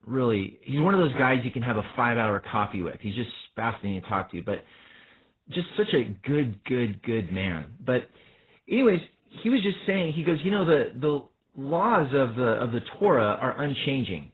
really, he's one of those guys you can have a five-hour coffee with. He's just fascinating to talk to. But just such a good, good, good man. But, anyways, he was just saying. He goes, you know, the the laws of the of the Torah are unchanging.